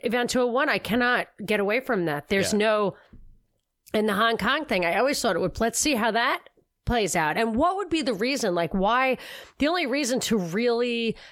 Eventual One. I cannot get away from that. There's yeah. no in the Hong Kong thing. I always thought it would. Let's see how that plays out and what would be the reason like why the only reason to really